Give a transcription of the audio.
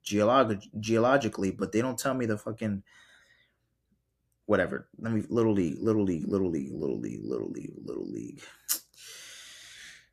geolog- geologically but they don't tell me the fucking whatever let me little league little league little league little league little league, little league.